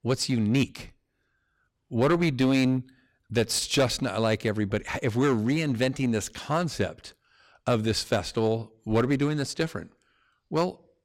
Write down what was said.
What's unique? What are we doing that's just not like everybody? If we're reinventing this concept of this festival, what are we doing that's different? Well,